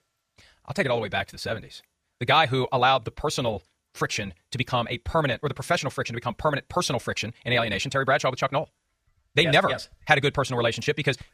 I'll take it all the way back to the 70s. The guy who allowed the personal friction to become a permanent, or the professional friction to become permanent personal friction and alienation, Terry Bradshaw with Chuck Knoll. They yes, never yes. had a good personal relationship because.